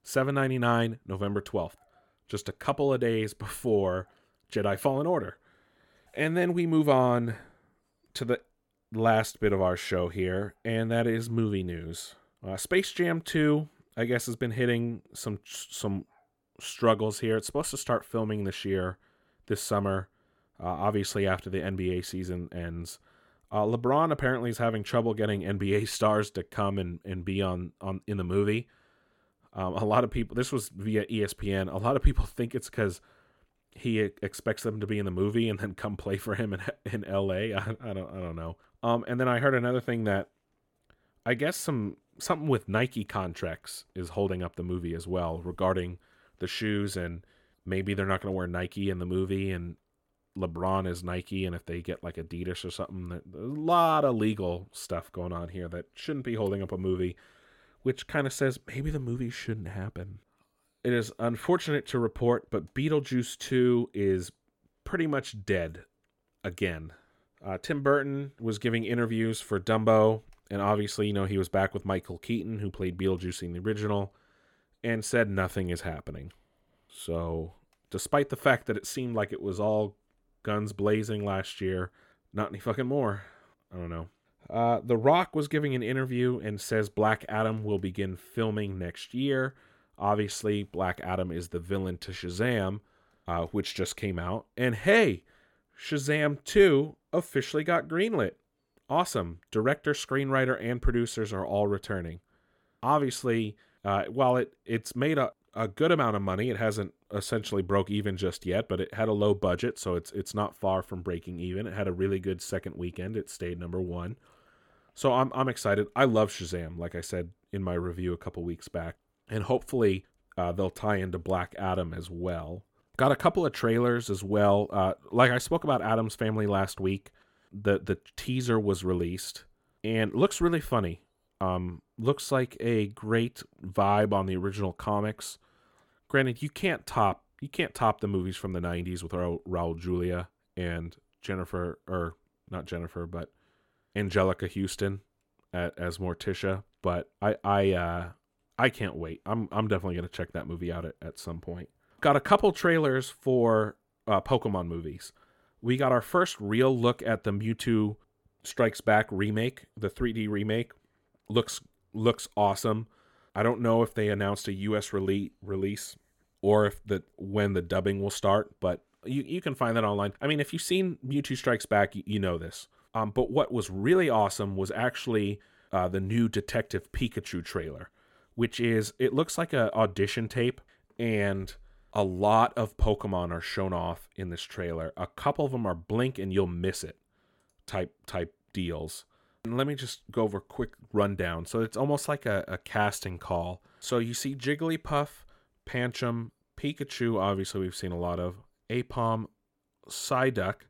November 12th just a couple of days before Jedi Fallen Order and then we move on to the last bit of our show here and that is movie news uh, space jam 2 I guess has been hitting some some struggles here it's supposed to start filming this year this summer uh, obviously after the NBA season ends uh, LeBron apparently is having trouble getting NBA stars to come and and be on on in the movie um, a lot of people this was via ESPN a lot of people think it's because he expects them to be in the movie and then come play for him in, in la I, I don't I don't know um, and then I heard another thing that I guess some something with Nike contracts is holding up the movie as well regarding the shoes, and maybe they're not going to wear Nike in the movie, and LeBron is Nike, and if they get like Adidas or something, there's a lot of legal stuff going on here that shouldn't be holding up a movie, which kind of says maybe the movie shouldn't happen. It is unfortunate to report, but Beetlejuice 2 is pretty much dead again. Uh, Tim Burton was giving interviews for Dumbo. And obviously, you know, he was back with Michael Keaton, who played Beetlejuice in the original, and said nothing is happening. So, despite the fact that it seemed like it was all guns blazing last year, not any fucking more. I don't know. Uh, the Rock was giving an interview and says Black Adam will begin filming next year. Obviously, Black Adam is the villain to Shazam, uh, which just came out. And hey, Shazam 2 officially got greenlit awesome director screenwriter and producers are all returning. obviously uh, while it it's made a, a good amount of money it hasn't essentially broke even just yet but it had a low budget so it's it's not far from breaking even. It had a really good second weekend. it stayed number one. So I'm, I'm excited. I love Shazam like I said in my review a couple weeks back and hopefully uh, they'll tie into Black Adam as well. Got a couple of trailers as well. Uh, like I spoke about Adams family last week. The, the teaser was released and looks really funny. Um, looks like a great vibe on the original comics. Granted, you can't top you can't top the movies from the 90s with Ra- Raul Julia and Jennifer or not Jennifer, but Angelica Houston at, as morticia. but I I uh, I can't wait.'m I'm, I'm definitely gonna check that movie out at, at some point. Got a couple trailers for uh, Pokemon movies. We got our first real look at the Mewtwo Strikes Back remake, the 3D remake. looks looks awesome. I don't know if they announced a US release or if that when the dubbing will start, but you, you can find that online. I mean, if you've seen Mewtwo Strikes Back, you, you know this. Um, but what was really awesome was actually uh, the new Detective Pikachu trailer, which is it looks like an audition tape and. A lot of Pokemon are shown off in this trailer. A couple of them are blink and you'll miss it type type deals. And let me just go over a quick rundown. So it's almost like a, a casting call. So you see Jigglypuff, Panchum, Pikachu. Obviously, we've seen a lot of Apom, Psyduck.